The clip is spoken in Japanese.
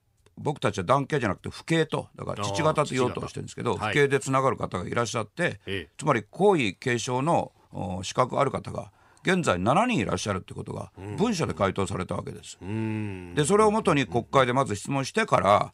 僕たちは男系じゃなくて、父系と、だから父方と言おうとしてるんですけど、父,父系でつながる方がいらっしゃって、はい、つまり、皇位継承の資格ある方が。現在7人いらっしゃるってことが、文書で回答されたわけです。で、それをもとに国会でまず質問してから